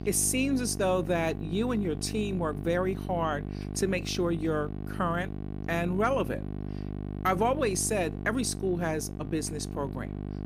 it seems as though that you and your team work very hard to make sure you're current and relevant i've always said every school has a business program